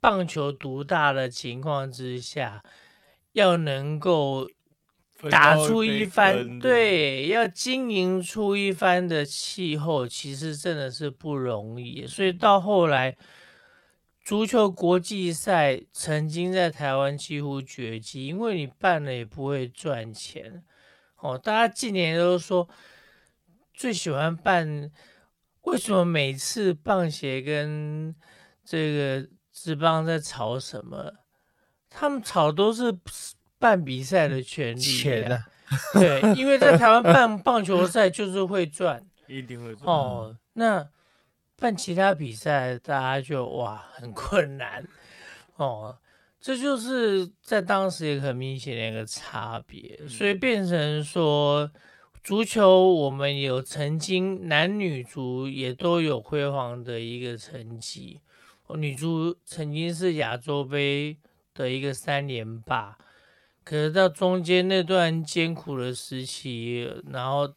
棒球独大的情况之下，要能够打出一番对，要经营出一番的气候，其实真的是不容易。所以到后来，足球国际赛曾经在台湾几乎绝迹，因为你办了也不会赚钱哦。大家近年都说最喜欢办，为什么每次棒协跟这个职棒在吵什么？他们吵都是办比赛的权利、啊，对，因为在台湾办棒球赛就是会赚，一定会赚哦。那办其他比赛，大家就哇很困难哦，这就是在当时也很明显的一个差别，所以变成说足球，我们有曾经男女足也都有辉煌的一个成绩，女足曾经是亚洲杯的一个三连霸，可是到中间那段艰苦的时期，然后